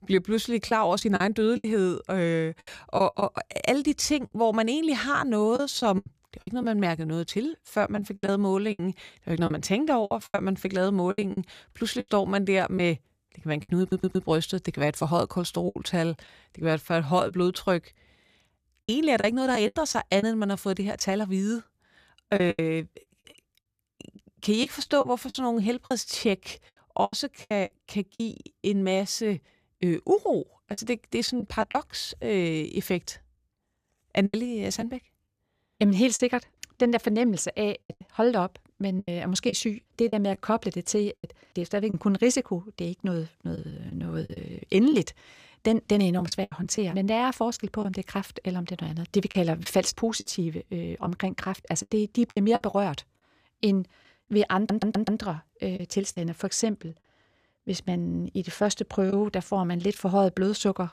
bliver pludselig klar over sin egen dødelighed og, og, og alle de ting, hvor man egentlig har noget som... Det var ikke noget, man mærkede noget til, før man fik lavet målingen. Det var ikke noget, man tænkte over, før man fik lavet målingen. Pludselig står man der med, det kan være en knude i brystet, det kan være et for højt kolesteroltal, det kan være et for højt blodtryk. Egentlig er der ikke noget, der ændrer sig andet, end man har fået det her tal at vide. Øh, kan I ikke forstå, hvorfor sådan nogle helbredstjek også kan, kan give en masse øh, uro? Altså, det, det er sådan en paradokseffekt. Øh, Annelie Sandbæk? Jamen, helt sikkert den der fornemmelse af at holde op, men øh, er måske syg, det der med at koble det til, at det er stadigvæk kun risiko, det er ikke noget, noget, noget endeligt, den, den, er enormt svær at håndtere. Men der er forskel på, om det er kræft eller om det er noget andet. Det vi kalder falsk positive øh, omkring kræft, altså det, de bliver mere berørt end ved andre øh, tilstande. For eksempel hvis man i det første prøve, der får man lidt for blodsukker,